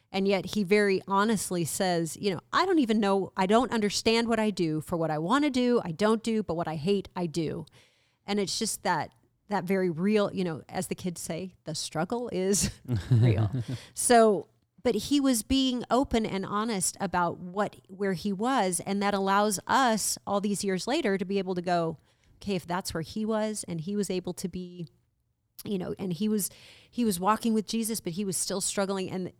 and yet he very honestly says you know i don't even know i don't understand what i do for what i want to do i don't do but what i hate i do and it's just that that very real, you know, as the kids say, the struggle is real. So, but he was being open and honest about what, where he was. And that allows us all these years later to be able to go, okay, if that's where he was and he was able to be. You know, and he was he was walking with Jesus, but he was still struggling. And